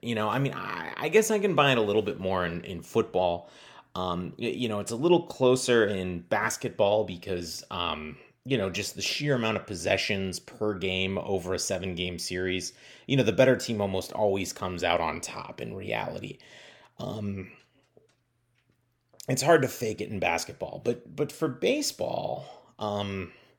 you know i mean i i guess i can buy it a little bit more in in football um you know it's a little closer in basketball because um you know just the sheer amount of possessions per game over a seven game series you know the better team almost always comes out on top in reality um it's hard to fake it in basketball but but for baseball um